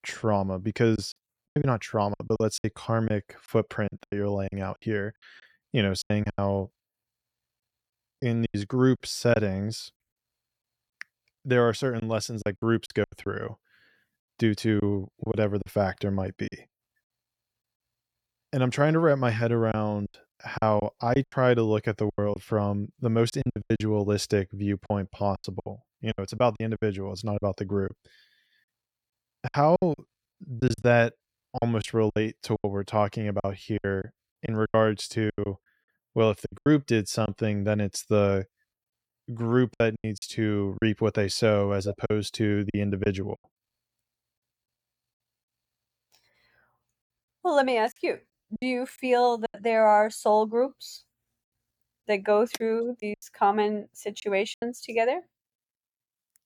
trauma, because maybe not trauma, but let's say karmic footprint that you're laying out here, you know, saying how in these group settings, there are certain lessons that groups go through due to whatever the factor might be. And I'm trying to wrap my head around how I try to look at the world from the most individualistic viewpoint possible. You know, it's about the individual. It's not about the group. How does that almost relate to what we're talking about here in regards to, well, if the group did something, then it's the group that needs to reap what they sow as opposed to the individual? Well, let me ask you do you feel that there are soul groups that go through these common situations together?